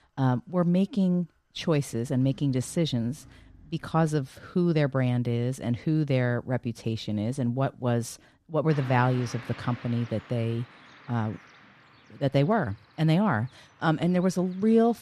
um, were making choices and making decisions because of who their brand is and who their reputation is and what was what were the values of the company that they uh, that they were. And they are, um, and there was a real